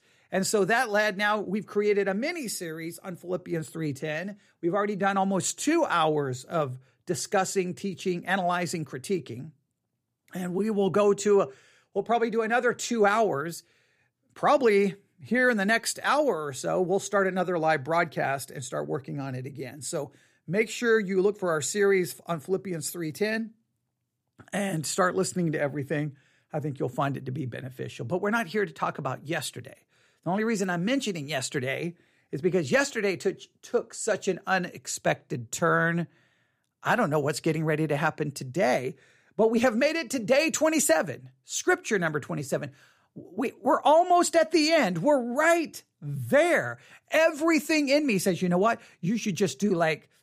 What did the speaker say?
and so that led. Now we've created a mini series on Philippians three ten. We've already done almost two hours of discussing, teaching, analyzing, critiquing, and we will go to. A, we'll probably do another two hours. Probably here in the next hour or so, we'll start another live broadcast and start working on it again. So make sure you look for our series on Philippians three ten, and start listening to everything. I think you'll find it to be beneficial. But we're not here to talk about yesterday. The only reason I'm mentioning yesterday is because yesterday t- took such an unexpected turn. I don't know what's getting ready to happen today, but we have made it to day 27, scripture number 27. We, we're almost at the end. We're right there. Everything in me says, you know what? You should just do like